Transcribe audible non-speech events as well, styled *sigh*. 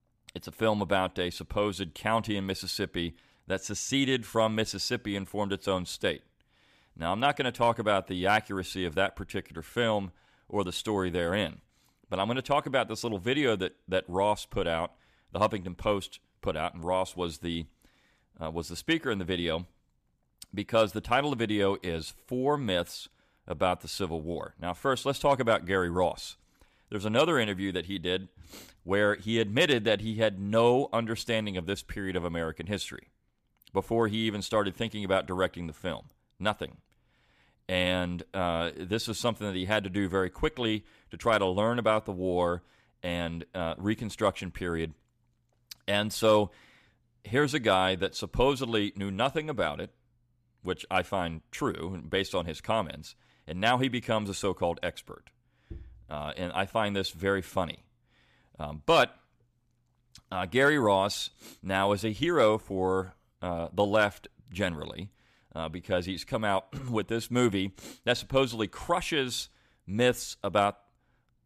it's a film about a supposed county in Mississippi that seceded from Mississippi and formed its own state. Now, I'm not going to talk about the accuracy of that particular film or the story therein. But I'm going to talk about this little video that, that Ross put out, the Huffington Post put out, and Ross was the, uh, was the speaker in the video because the title of the video is Four Myths About the Civil War. Now, first, let's talk about Gary Ross. There's another interview that he did where he admitted that he had no understanding of this period of American history before he even started thinking about directing the film. Nothing. And uh, this is something that he had to do very quickly to try to learn about the war and uh, reconstruction period. And so here's a guy that supposedly knew nothing about it, which I find true based on his comments, and now he becomes a so called expert. Uh, and I find this very funny. Um, but uh, Gary Ross now is a hero for uh, the left generally. Uh, because he's come out *clears throat* with this movie that supposedly crushes myths about